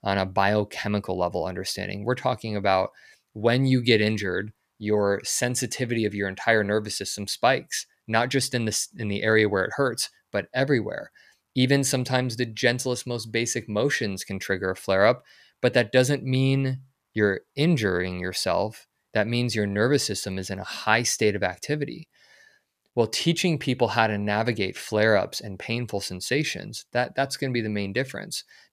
on a biochemical level understanding we're talking about when you get injured your sensitivity of your entire nervous system spikes, not just in the, in the area where it hurts, but everywhere. Even sometimes the gentlest, most basic motions can trigger a flare-up, but that doesn't mean you're injuring yourself. That means your nervous system is in a high state of activity. Well, teaching people how to navigate flare-ups and painful sensations, that, that's going to be the main difference